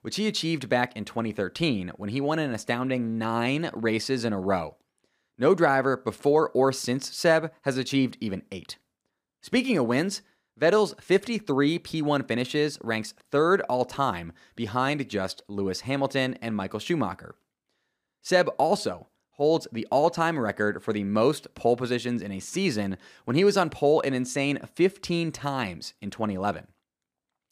which he achieved back in 2013 when he won an astounding nine races in a row. No driver before or since Seb has achieved even eight. Speaking of wins, Vettel's 53 P1 finishes ranks third all time, behind just Lewis Hamilton and Michael Schumacher. Seb also holds the all-time record for the most pole positions in a season, when he was on pole in insane 15 times in 2011.